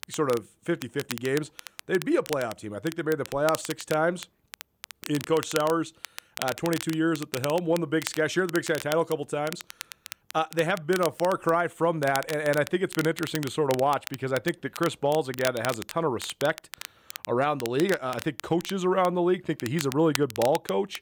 sort of 50-50 games, they'd be a playoff team. I think they made the playoffs six times in Coach Sowers. Uh, 22 years at the helm, won the Big Sky, shared the Big Sky title a couple times. Uh, they have been a far cry from that, and, and I think it's been interesting to sort of watch because I think that Chris balls is a guy that has a ton of respect around the league. Uh, I think coaches around the league think that he's a really good ball coach,